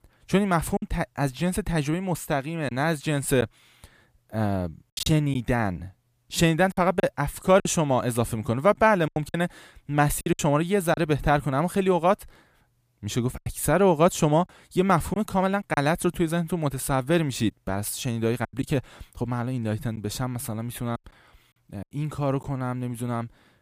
چون این مفهوم از جنس تجربه مستقیمه نه از جنس شنیدن شنیدن فقط به افکار شما اضافه میکنه و بله ممکنه مسیر شما رو یه ذره بهتر کنه اما خیلی اوقات میشه گفت اکثر اوقات شما یه مفهوم کاملا غلط رو توی ذهنتون متصور میشید بس شنیدهای قبلی که خب من این لایتن بشم مثلا میتونم این کار رو کنم نمیدونم